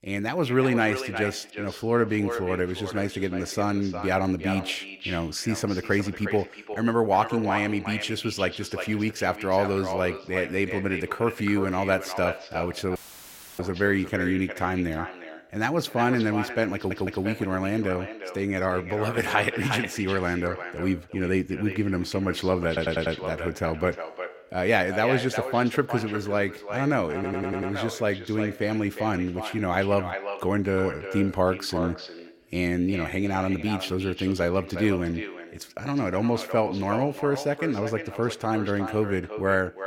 and that was really nice to just you know florida being florida it was just nice to get in the sun be out on the beach you know see some of the crazy people i remember walking miami beach this was like just a few weeks after all those like they, they implemented the curfew and all that stuff uh, which so it was a very kind of unique time there And that was fun, and then we spent like a week in Orlando, staying at our beloved Hyatt Regency Orlando. That we've, you know, we've given them so much love that that hotel. But uh, yeah, that was just a fun trip because it was like I don't know, it was just like doing family fun, which you know I love going to theme parks and and you know hanging out on the beach. Those are things I love to do, and it's I don't know, it almost felt normal for a second. That was like the first time during COVID where